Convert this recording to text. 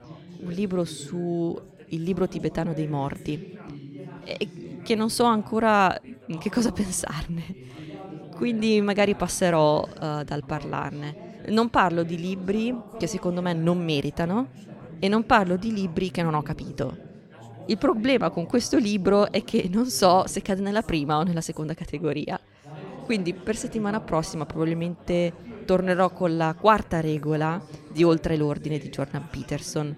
un libro su il libro tibetano dei morti. E che non so ancora che cosa pensarne. Quindi magari passerò uh, dal parlarne. Non parlo di libri che secondo me non meritano e non parlo di libri che non ho capito. Il problema con questo libro è che non so se cade nella prima o nella seconda categoria. Quindi per settimana prossima, probabilmente tornerò con la quarta regola di Oltre l'ordine di Jordan Peterson.